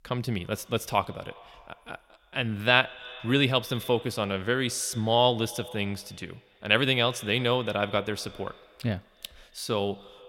come to me. Let's let's talk about it. Uh, and that really helps them focus on a very small list of things to do and everything else they know that i've got their support yeah so